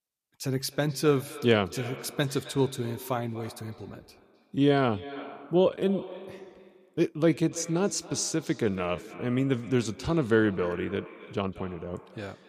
it's an expensive, yeah, it's an expensive tool to find ways to implement. Yeah, well, and it, like it's not specific enough. I mean, the, there's a ton of variability that John pointed out. Yeah.